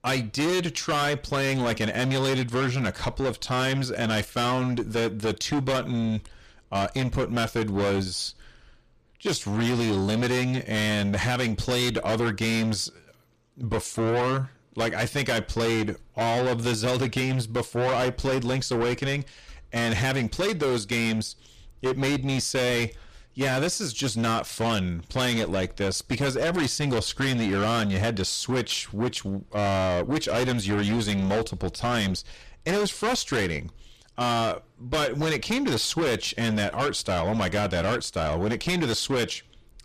I did try playing like an emulated version a couple of times. And I found that the two button uh, input method was just really limiting. And having played other games before, like I think I played all of the Zelda games before I played Link's Awakening. And having played those games, it made me say, "Yeah, this is just not fun playing it like this." Because every single screen that you're on, you had to switch which uh, which items you were using multiple times, and it was frustrating. Uh, but when it came to the switch and that art style, oh my god, that art style! When it came to the switch,